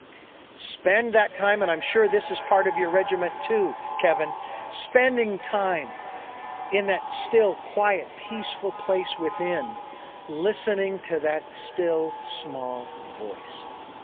Spend that time, and I'm sure this is part of your regiment too, Kevin, spending time in that still, quiet, peaceful place within. Listening to that still small voice.